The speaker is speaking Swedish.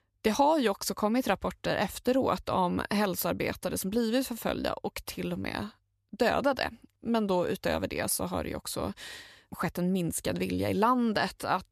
det har ju också kommit rapporter efteråt om hälsoarbetare som blivit förföljda och till och med dödade. Men då utöver det så har det ju också skett en minskad vilja i landet